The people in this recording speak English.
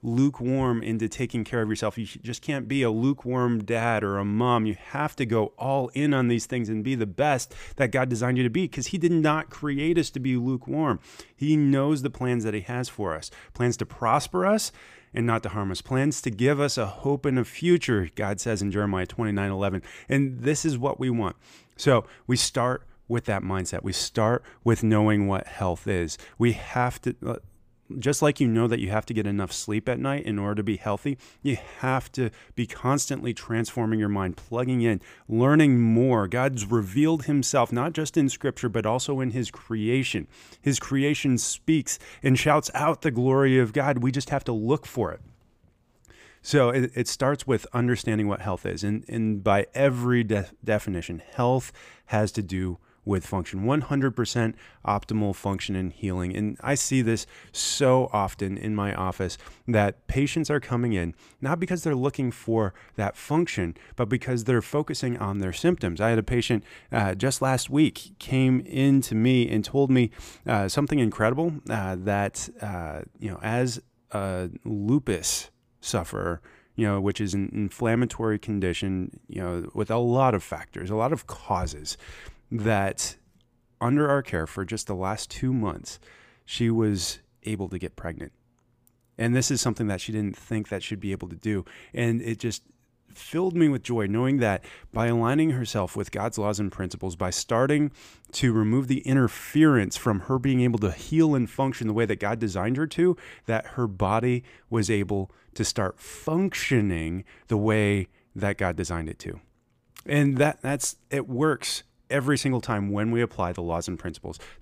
lukewarm into taking care of yourself. You just can't be a lukewarm dad or a mom. You have to go all in on these things and be the best that God designed you to be because He did not create us to be lukewarm. He knows the plans that He has for us plans to prosper us and not to harm us, plans to give us a hope and a future, God says in Jeremiah 29 11. And this is what we want. So we start with that mindset, we start with knowing what health is. we have to, uh, just like you know that you have to get enough sleep at night in order to be healthy, you have to be constantly transforming your mind, plugging in, learning more. god's revealed himself not just in scripture, but also in his creation. his creation speaks and shouts out the glory of god. we just have to look for it. so it, it starts with understanding what health is. and, and by every de- definition, health has to do, with function 100% optimal function and healing. And I see this so often in my office that patients are coming in not because they're looking for that function, but because they're focusing on their symptoms. I had a patient uh, just last week came in to me and told me uh, something incredible uh, that uh, you know as a lupus sufferer, you know, which is an inflammatory condition, you know, with a lot of factors, a lot of causes that under our care for just the last 2 months she was able to get pregnant and this is something that she didn't think that she'd be able to do and it just filled me with joy knowing that by aligning herself with God's laws and principles by starting to remove the interference from her being able to heal and function the way that God designed her to that her body was able to start functioning the way that God designed it to and that that's it works Every single time when we apply the laws and principles